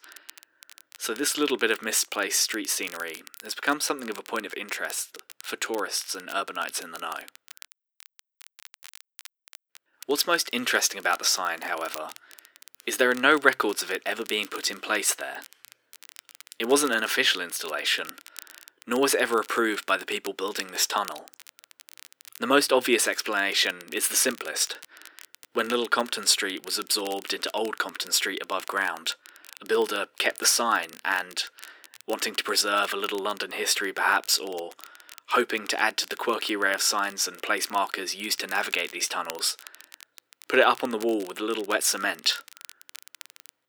So, this little bit of misplaced street scenery has become something of a point of interest for tourists and urbanites in the know. What's most interesting about the sign, however, is there are no records of it ever being put in place there. It wasn't an official installation, nor was it ever approved by the people building this tunnel. The most obvious explanation is the simplest. When Little Compton Street was absorbed into Old Compton Street above ground, a builder kept the sign and, wanting to preserve a little London history perhaps, or hoping to add to the quirky array of signs and place markers used to navigate these tunnels, put it up on the wall with a little wet cement.